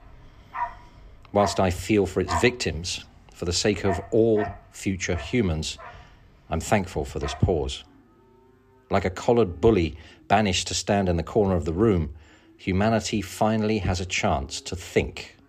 Whilst I feel for its victims, for the sake of all future humans, I'm thankful for this pause. Like a collared bully banished to stand in the corner of the room, humanity finally has a chance to think